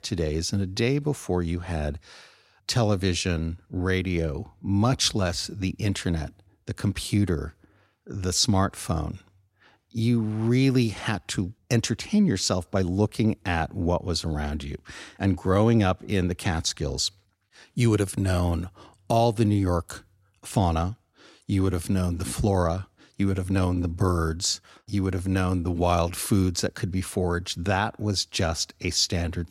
today is in a day before you had television, radio, much less the internet, the computer, the smartphone. You really had to entertain yourself by looking at what was around you. And growing up in the Catskills, you would have known all the New York fauna. You would have known the flora. You would have known the birds. You would have known the wild foods that could be foraged. That was just a standard